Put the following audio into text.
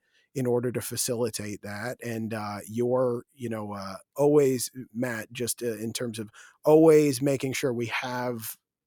in order to facilitate that. And uh, you're, you know, uh, always, Matt, just uh, in terms of always making sure we have